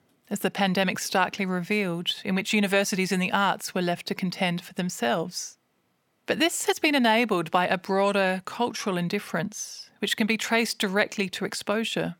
as the pandemic starkly revealed, in which universities in the arts were left to contend for themselves. But this has been enabled by a broader cultural indifference, which can be traced directly to exposure.